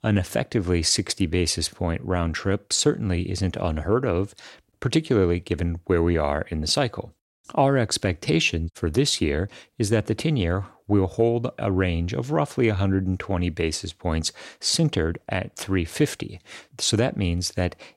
An effectively 60 basis point round trip certainly isn't unheard of, particularly given where we are in the cycle. Our expectation for this year is that the 10 year we will hold a range of roughly 120 basis points centered at 350 so that means that